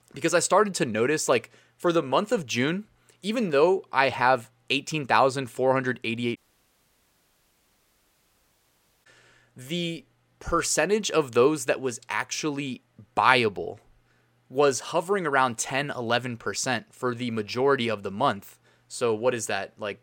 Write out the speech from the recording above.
because I started to notice, like for the month of June, even though I have. 18,488 The percentage of those that was actually buyable was hovering around 10-11% for the majority of the month. So what is that like